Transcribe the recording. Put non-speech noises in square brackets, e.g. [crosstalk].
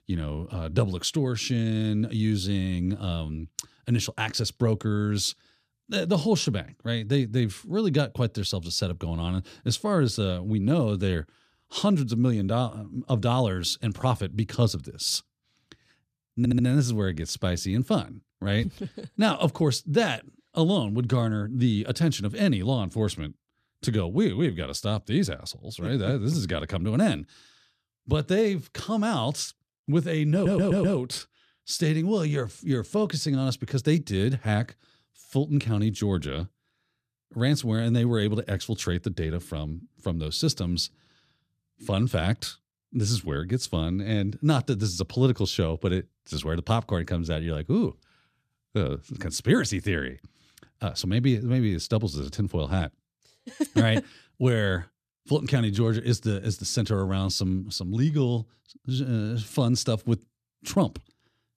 you know uh, double extortion, using um, initial access brokers the, the whole shebang, right they they've really got quite themselves a setup going on and as far as uh, we know, they're hundreds of million do- of dollars in profit because of this. And this is where it gets spicy and fun. Right now, of course, that alone would garner the attention of any law enforcement to go. We have got to stop these assholes, right? That, this has got to come to an end. But they've come out with a note stating, "Well, you're you're focusing on us because they did hack Fulton County, Georgia, ransomware, and they were able to exfiltrate the data from from those systems." Fun fact: This is where it gets fun, and not that this is a political show, but it this is where the popcorn comes out. You're like, ooh a uh, Conspiracy theory, uh, so maybe maybe Stubble's is a tinfoil hat, right? [laughs] Where Fulton County, Georgia, is the is the center around some some legal uh, fun stuff with Trump,